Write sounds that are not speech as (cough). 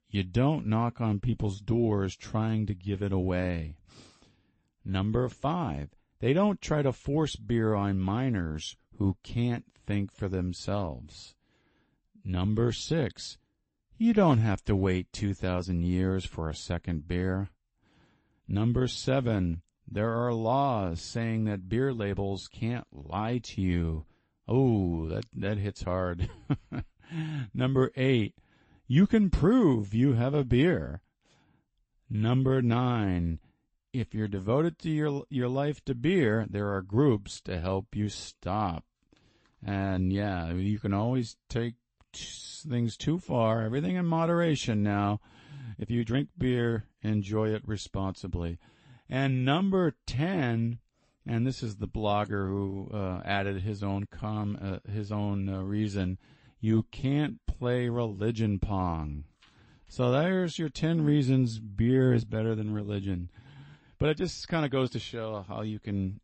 you don't knock on people's doors trying to give it away. Number five, they don't try to force beer on minors who can't think for themselves. Number six, you don't have to wait 2,000 years for a second beer. Number seven, there are laws saying that beer labels can't lie to you. Oh, that, that hits hard. (laughs) Number eight, you can prove you have a beer. Number nine, if you're devoted to your your life to beer, there are groups to help you stop. And yeah, you can always take things too far. Everything in moderation. Now, if you drink beer, enjoy it responsibly. And number ten, and this is the blogger who uh, added his own com uh, his own uh, reason. You can't play religion pong, so there's your ten reasons beer is better than religion. But it just kind of goes to show how you can